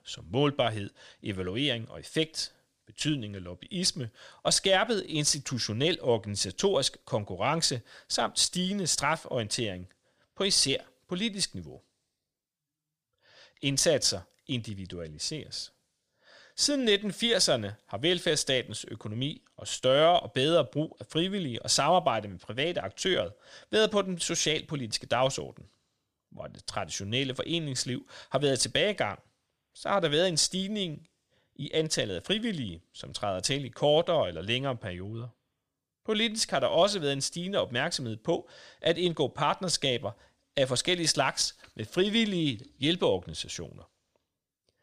som målbarhed, evaluering og effekt, betydning af lobbyisme og skærpet institutionel og organisatorisk konkurrence samt stigende straforientering på især politisk niveau. Indsatser individualiseres. Siden 1980'erne har velfærdsstatens økonomi og større og bedre brug af frivillige og samarbejde med private aktører været på den socialpolitiske dagsorden. Hvor det traditionelle foreningsliv har været tilbagegang, så har der været en stigning i antallet af frivillige, som træder til i kortere eller længere perioder. Politisk har der også været en stigende opmærksomhed på at indgå partnerskaber af forskellige slags med frivillige hjælpeorganisationer.